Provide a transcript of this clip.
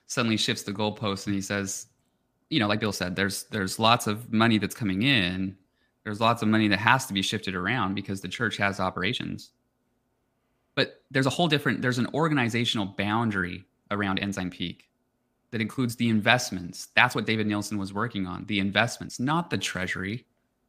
suddenly shifts the goalpost and he says. You know, like Bill said, there's there's lots of money that's coming in. There's lots of money that has to be shifted around because the church has operations. But there's a whole different, there's an organizational boundary around Ensign Peak that includes the investments. That's what David Nielsen was working on. The investments, not the treasury.